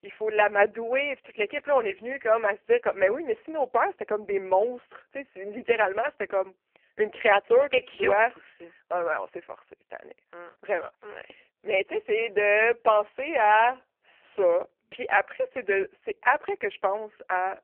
il faut l'amadouer puis toute l'équipe, là on est venu comme à se dire Mais oui, mais si nos peurs c'était comme des monstres, tu littéralement c'était comme une créature une qui doit... aussi. Ouais, oui, on s'est forcé cette année. Mmh. Vraiment. Ouais. Mais tu sais, c'est de penser à ça. Puis après, c'est de. C'est après que je pense à